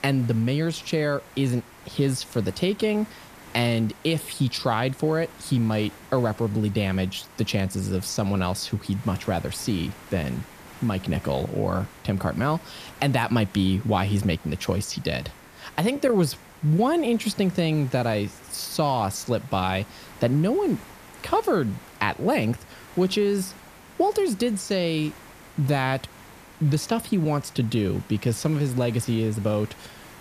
and the mayor's chair isn't his for the taking and if he tried for it, he might irreparably damage the chances of someone else who he'd much rather see than Mike Nickel or Tim Cartmell. And that might be why he's making the choice he did. I think there was one interesting thing that I saw slip by that no one covered at length, which is Walters did say that the stuff he wants to do, because some of his legacy is about